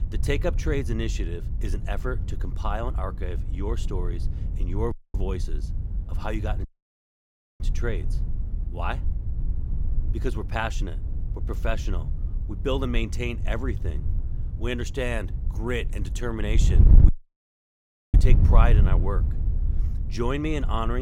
The Take Up Trades Initiative is an effort to compile and archive your stories and your voices of how you got into trades. Why? Because we're passionate, we're professional, we build and maintain everything. We understand grit and determination, we take pride in our work. Join me in